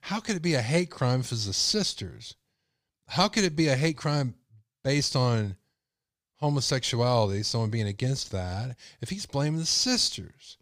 how could it be a hate crime if it's the sisters? How could it be a hate crime based on homosexuality, someone being against that, if he's blaming the sisters?